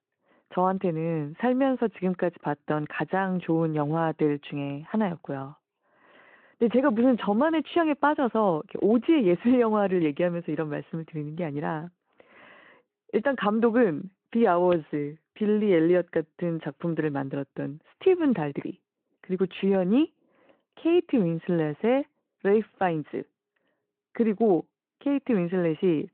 저한테는 살면서 지금까지 봤던 가장 좋은 영화들 중에 하나였고요. 근데 제가 무슨 저만의 취향에 빠져서 오지의 예술영화를 얘기하면서 이런 말씀을 드리는 게 아니라, 일단 감독은 비아워즈, 빌리 엘리엇 같은 작품들을 만들었던 스티븐 달드리. 그리고 주연이 케이트 윈슬렛의 레이 프 파인즈. 그리고 케이트 윈슬렛이